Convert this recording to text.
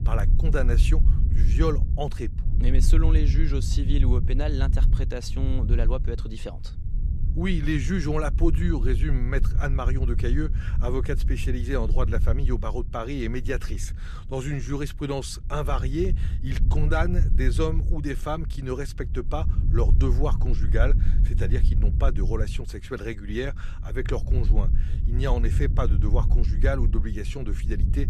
par la condamnation du viol entre époux. Mais, mais selon les juges au civil ou au pénal, l'interprétation de la loi peut être différente. Oui, les juges ont la peau dure, résume maître Anne-Marion de Cailleux, avocate spécialisée en droit de la famille au barreau de Paris et médiatrice. Dans une jurisprudence invariée, ils condamnent des hommes ou des femmes qui ne respectent pas leur devoir conjugal, c'est-à-dire qu'ils n'ont pas de relations sexuelles régulières avec leur conjoint. Il n'y a en effet pas de devoir conjugal ou d'obligation de fidélité